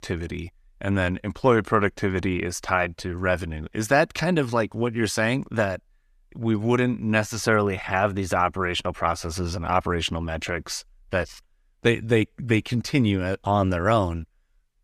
and then employee productivity is tied to revenue. Is that kind of like what you're saying that we wouldn't necessarily have these operational processes and operational metrics that they they they continue on their own,